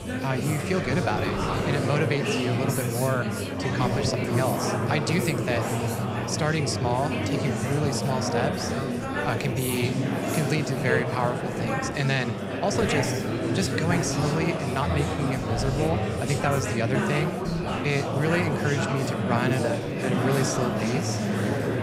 uh, you feel good about it, and it motivates you a little bit more to accomplish something else. I do think that starting small, taking really small steps, uh, can be can lead to very powerful things. And then also just just going slowly and not making it miserable. I think that was the other thing. It really encouraged me to run at a at a really slow pace,